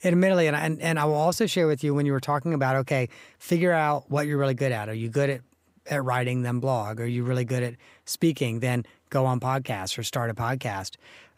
admittedly, and, I, and and I will also share with you when you were talking about okay, figure out what you're really good at. Are you good at at writing them blog? Are you really good at speaking? Then go on podcasts or start a podcast